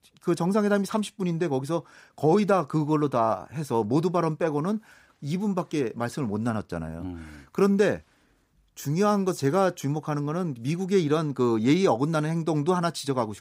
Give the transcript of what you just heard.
그 정상회담이 30분인데 거기서 거의 다 그걸로 다 해서 모두 발언 빼고는 2분밖에 말씀을 못 나눴잖아요. 음. 그런데 중요한 거 제가 주목하는 거는 미국의 이런 그 예의 어긋나는 행동도 하나 지적하고